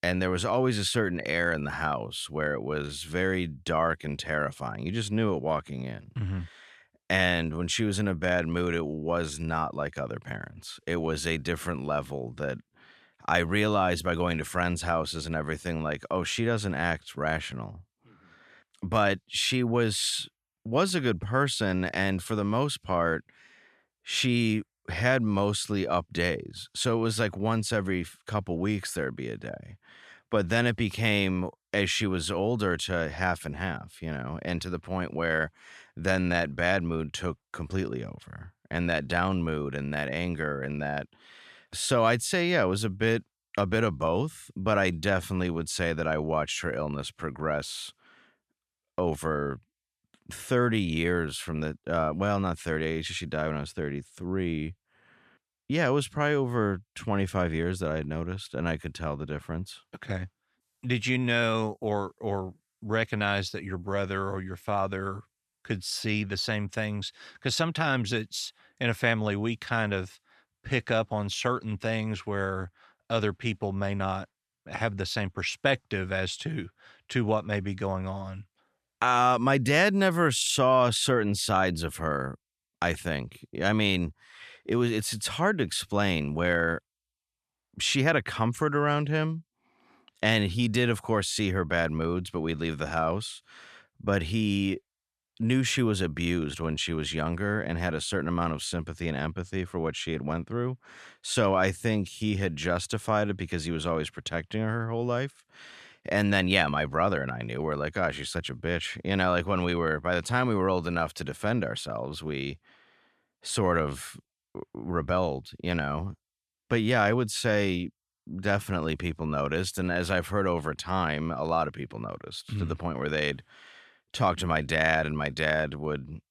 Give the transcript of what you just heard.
and there was always a certain air in the house where it was very dark and terrifying you just knew it walking in. Mm-hmm and when she was in a bad mood it was not like other parents it was a different level that i realized by going to friends houses and everything like oh she doesn't act rational but she was was a good person and for the most part she had mostly up days so it was like once every couple weeks there'd be a day but then it became as she was older to half and half, you know, and to the point where then that bad mood took completely over and that down mood and that anger and that. So I'd say, yeah, it was a bit, a bit of both. But I definitely would say that I watched her illness progress over 30 years from the, uh, well, not 30, she died when I was 33. Yeah, it was probably over 25 years that I had noticed and I could tell the difference. Okay. Did you know or or recognize that your brother or your father could see the same things cuz sometimes it's in a family we kind of pick up on certain things where other people may not have the same perspective as to to what may be going on. Uh my dad never saw certain sides of her. I think I mean it was it's it's hard to explain where she had a comfort around him and he did of course see her bad moods but we'd leave the house but he knew she was abused when she was younger and had a certain amount of sympathy and empathy for what she had went through so I think he had justified it because he was always protecting her, her whole life and then, yeah, my brother and I knew we're like, "Gosh, she's such a bitch," you know. Like when we were, by the time we were old enough to defend ourselves, we sort of rebelled, you know. But yeah, I would say definitely people noticed, and as I've heard over time, a lot of people noticed mm-hmm. to the point where they'd talk to my dad, and my dad would